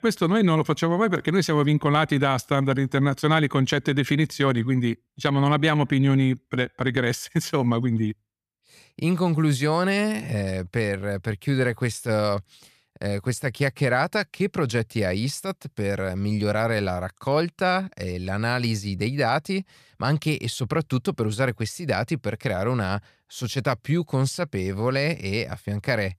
questo noi non lo facciamo mai perché noi siamo vincolati da standard internazionali concette e definizioni quindi diciamo non abbiamo opinioni pre- pregresse insomma quindi. In conclusione, eh, per, per chiudere questo, eh, questa chiacchierata, che progetti ha Istat per migliorare la raccolta e l'analisi dei dati, ma anche e soprattutto per usare questi dati per creare una società più consapevole e affiancare